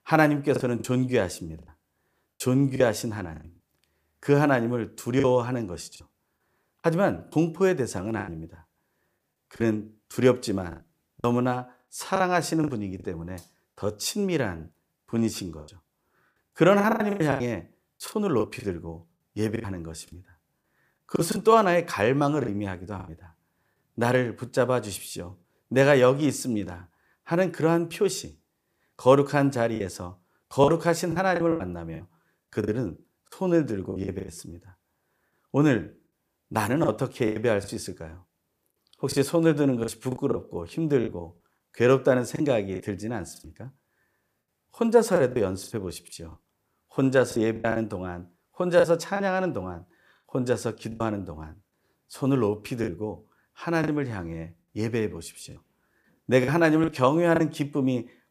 하나님께서는 존귀하십니다. 존귀하신 하나님, 그 하나님을 두려워하는 것이죠. 하지만 공포의 대상은 아닙니다. 그는 두렵지만 너무나 사랑하시는 분이기 때문에 더 친밀한 분이신 거죠. 그런 하나님을 향해 손을 높이 들고 예배하는 것입니다. 그것은 또 하나의 갈망을 의미하기도 합니다. 나를 붙잡아 주십시오. 내가 여기 있습니다. 하는 그러한 표시. 거룩한 자리에서 거룩하신 하나님을 만나며 그들은 손을 들고 예배했습니다. 오늘. 나는 어떻게 예배할 수 있을까요? 혹시 손을 드는 것이 부끄럽고 힘들고 괴롭다는 생각이 들지는 않습니까? 혼자서라도 연습해 보십시오. 혼자서 예배하는 동안, 혼자서 찬양하는 동안, 혼자서 기도하는 동안 손을 높이 들고 하나님을 향해 예배해 보십시오. 내가 하나님을 경외하는 기쁨이